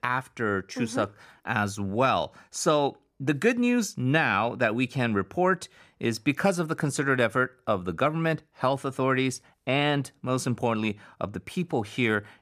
after Chuseok mm-hmm. as well so the good news now that we can report is because of the concerted effort of the government, health authorities, and most importantly of the people here